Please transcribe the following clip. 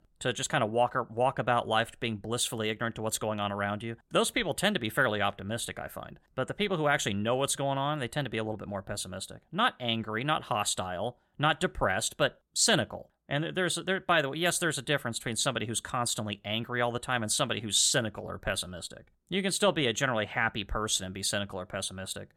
To just kind of walk walk about life being blissfully ignorant to what's going on around you. Those people tend to be fairly optimistic, I find. But the people who actually know what's going on, they tend to be a little bit more pessimistic. Not angry, not hostile, not depressed, but cynical. And there's, there, by the way, yes, there's a difference between somebody who's constantly angry all the time and somebody who's cynical or pessimistic. You can still be a generally happy person and be cynical or pessimistic.